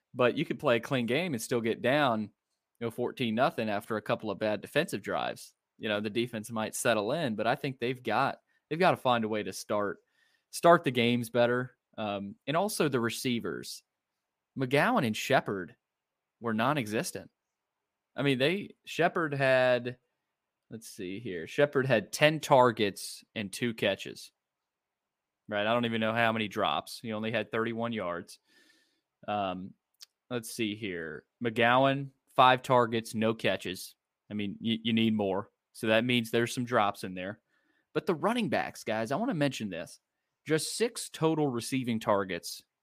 but you could play a clean game and still get down 14 nothing know, after a couple of bad defensive drives. You know, the defense might settle in, but I think they've got they've got to find a way to start, start the games better. Um, and also the receivers. McGowan and Shepard were non-existent. I mean, they Shepard had let's see here. Shepard had 10 targets and two catches. Right. I don't even know how many drops. He only had 31 yards. Um let's see here mcgowan five targets no catches i mean y- you need more so that means there's some drops in there but the running backs guys i want to mention this just six total receiving targets